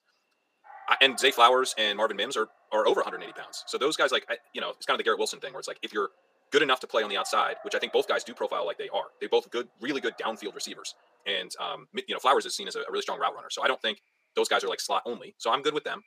I, and Zay Flowers and Marvin Mims are are over 180 pounds. So those guys, like I, you know, it's kind of the Garrett Wilson thing where it's like if you're good enough to play on the outside, which I think both guys do profile like they are, they are both good, really good downfield receivers. And, um, you know, Flowers is seen as a, a really strong route runner, so I don't think those guys are like slot only, so I'm good with them